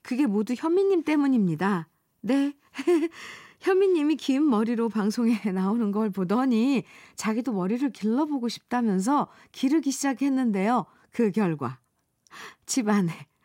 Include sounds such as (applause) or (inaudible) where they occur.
그게 모두 현미님 때문입니다. 네 (laughs) 현미님이 긴 머리로 방송에 나오는 걸 보더니 자기도 머리를 길러보고 싶다면서 기르기 시작했는데요. 그 결과 집안에